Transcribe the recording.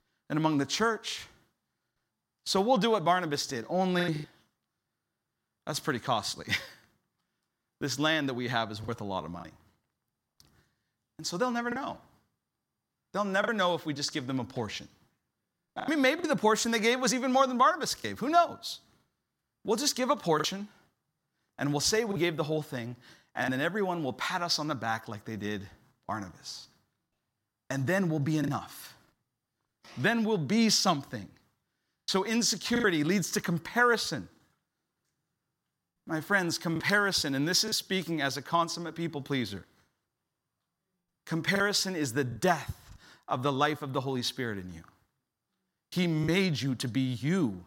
and among the church. So we'll do what Barnabas did, only that's pretty costly. this land that we have is worth a lot of money. And so they'll never know. They'll never know if we just give them a portion. I mean, maybe the portion they gave was even more than Barnabas gave. Who knows? We'll just give a portion, and we'll say we gave the whole thing, and then everyone will pat us on the back like they did Barnabas. And then we'll be enough. Then we'll be something. So, insecurity leads to comparison. My friends, comparison, and this is speaking as a consummate people pleaser. Comparison is the death of the life of the Holy Spirit in you. He made you to be you,